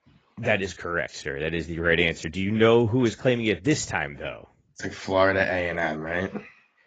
That is correct, sir. That is the right answer. Do you know who is claiming it this time, though? It's like Florida A and M, right?